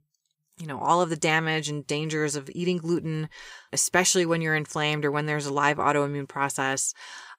you know, all of the damage and dangers of eating gluten, especially when you're inflamed or when there's a live autoimmune process.